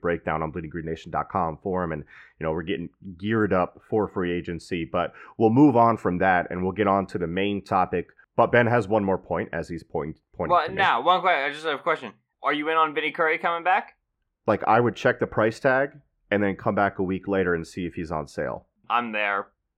breakdown on bleedinggreennation.com for them. And, you know, we're getting geared up for free agency, but we'll move on from that and we'll get on to the main topic. But Ben has one more point as he's pointing. Well, now, one question. I just have a question. Are you in on Vinnie Curry coming back? Like, I would check the price tag and then come back a week later and see if he's on sale. I'm there